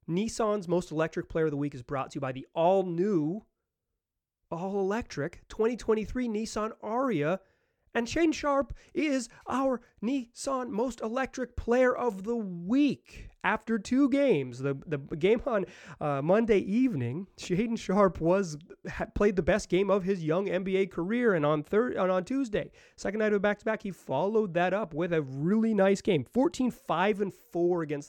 Nissan's most electric player of the week is brought to you by the all new, all electric 2023 Nissan Aria. And shayden Sharp is our Nissan Most Electric Player of the Week after two games. the, the game on uh, Monday evening, Shaden Sharp was played the best game of his young NBA career. And on thir- and on Tuesday, second night of back to back, he followed that up with a really nice game: 14, five, and four